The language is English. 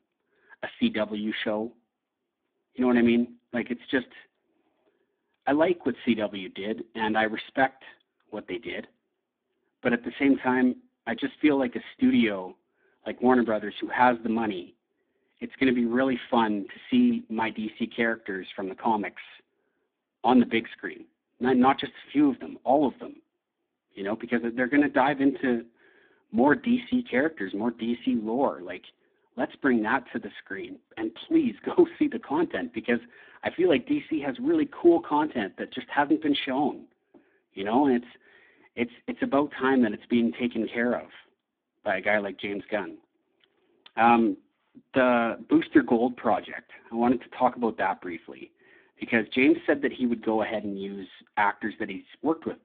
a CW show. You know what I mean? Like it's just, I like what CW did, and I respect what they did, but at the same time, I just feel like a studio like Warner Brothers who has the money. It's going to be really fun to see my DC characters from the comics on the big screen. Not not just a few of them, all of them. You know, because they're going to dive into more DC characters, more DC lore, like let's bring that to the screen and please go see the content because I feel like DC has really cool content that just hasn't been shown. You know, and it's it's it's about time that it's being taken care of by a guy like James Gunn. Um the Booster Gold project. I wanted to talk about that briefly because James said that he would go ahead and use actors that he's worked with